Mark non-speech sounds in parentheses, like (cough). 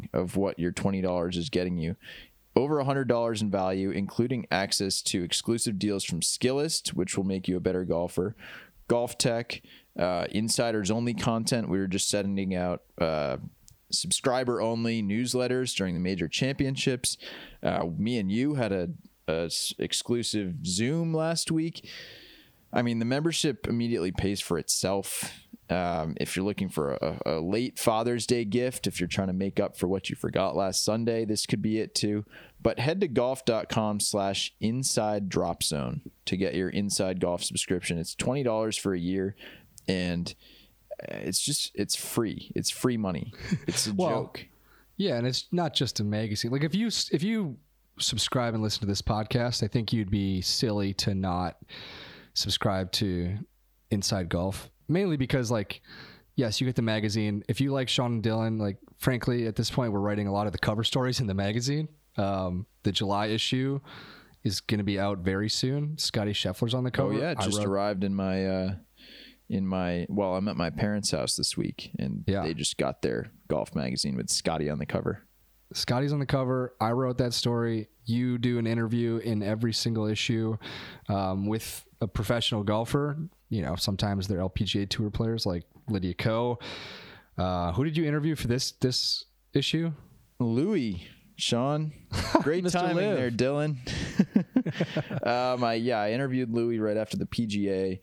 of what your $20 is getting you. Over $100 in value, including access to exclusive deals from Skillist, which will make you a better golfer, golf tech, uh, insiders only content. We were just sending out uh, subscriber only newsletters during the major championships. Uh, me and you had an a exclusive Zoom last week. I mean, the membership immediately pays for itself. Um, if you're looking for a, a late Father's Day gift, if you're trying to make up for what you forgot last Sunday, this could be it too. But head to golf.com/slash inside drop zone to get your inside golf subscription. It's twenty dollars for a year and it's just it's free. It's free money. It's a (laughs) well, joke. Yeah, and it's not just a magazine. Like if you if you subscribe and listen to this podcast, I think you'd be silly to not subscribe to Inside Golf. Mainly because like, yes, you get the magazine. If you like Sean and Dylan, like frankly, at this point we're writing a lot of the cover stories in the magazine. Um the July issue is gonna be out very soon. Scotty Scheffler's on the cover. Oh yeah, just wrote... arrived in my uh, in my well, I'm at my parents' house this week and yeah. they just got their golf magazine with Scotty on the cover. Scotty's on the cover. I wrote that story. You do an interview in every single issue um, with a professional golfer. You know, sometimes they're LPGA tour players like Lydia Co. Uh, who did you interview for this this issue? Louie Sean Great (laughs) timing (liv). there, Dylan. (laughs) um, I, yeah, I interviewed Louis right after the PGA